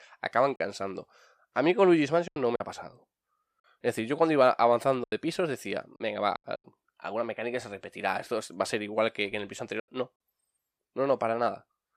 acaban cansando. A mí con Luigi's Mansion no me ha pasado. Es decir, yo cuando iba avanzando de pisos decía, venga, va, alguna mecánica se repetirá, esto va a ser igual que, que en el piso anterior. No, no, no, para nada.